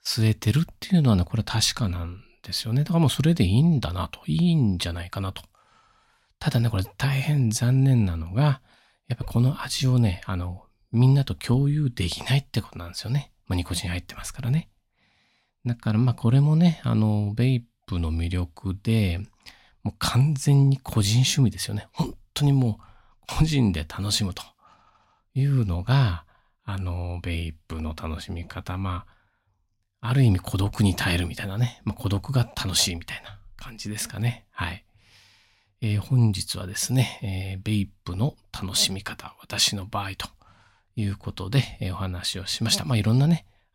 据えてるっていうのはね、これ確かなんですよね。だからもうそれでいいんだなと、いいんじゃないかなと。ただね、これ、大変残念なのが、やっぱこの味をね、あの、みんなと共有できないってことなんですよね。まあ、ニコン入ってますからね。だから、まあ、これもね、あの、ベイプの魅力で、もう完全に個人趣味ですよね。本当にもう、個人で楽しむというのが、あの、ベイプの楽しみ方。まあ、ある意味、孤独に耐えるみたいなね、まあ、孤独が楽しいみたいな感じですかね。はい。えー、本日はですね、えー、ベイプの楽しみ方、私の場合ということで、えー、お話をしました。まあ、いろんなね